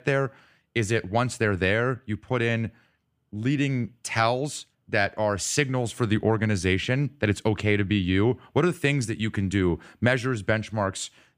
there? Is it once they're there, you put in leading tells that are signals for the organization that it's okay to be you? What are the things that you can do, measures, benchmarks